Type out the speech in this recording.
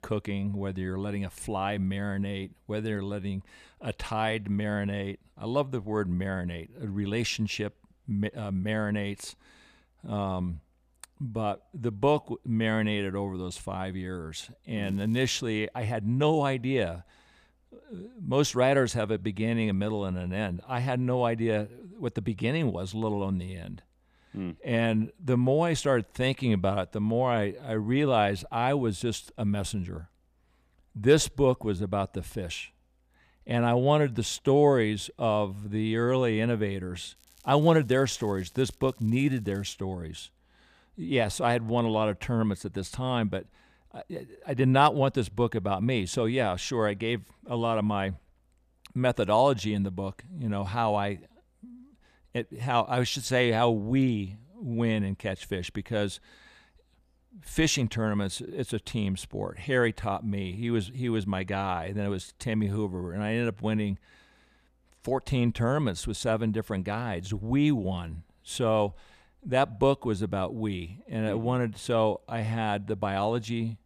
cooking, whether you're letting a fly marinate, whether you're letting a tide marinate. I love the word marinate, a relationship uh, marinates. Um, but the book marinated over those five years, and initially I had no idea. Most writers have a beginning, a middle, and an end. I had no idea what the beginning was, little on the end. Mm. And the more I started thinking about it, the more I, I realized I was just a messenger. This book was about the fish. And I wanted the stories of the early innovators, I wanted their stories. This book needed their stories. Yes, I had won a lot of tournaments at this time, but. I did not want this book about me. So yeah, sure. I gave a lot of my methodology in the book. You know how I, it, how I should say how we win and catch fish because fishing tournaments it's a team sport. Harry taught me. He was he was my guy. And then it was Tammy Hoover, and I ended up winning fourteen tournaments with seven different guides. We won. So that book was about we and i wanted so i had the biology